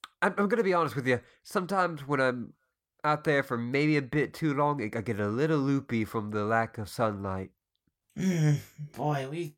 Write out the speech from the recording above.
I I'm going to be honest with you. Sometimes when I'm out there for maybe a bit too long, I get a little loopy from the lack of sunlight. Mm, boy, we